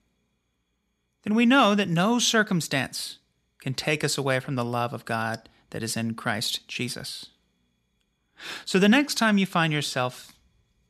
then we know that no circumstance can take us away from the love of God that is in Christ Jesus. So the next time you find yourself